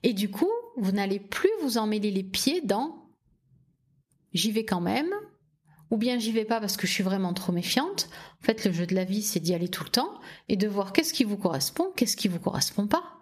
Et du coup, vous n'allez plus vous emmêler les pieds dans j'y vais quand même ou bien j'y vais pas parce que je suis vraiment trop méfiante. En fait, le jeu de la vie, c'est d'y aller tout le temps et de voir qu'est-ce qui vous correspond, qu'est-ce qui vous correspond pas.